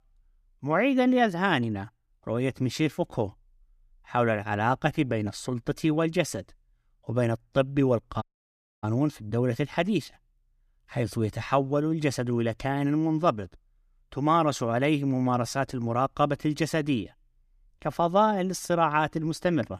معيداً لأذهاننا رؤيه ميشيل فوكو حول العلاقه بين السلطه والجسد وبين الطب والقانون في الدوله الحديثه حيث يتحول الجسد الى كائن منضبط تمارس عليه ممارسات المراقبه الجسديه كفضاء الصراعات المستمره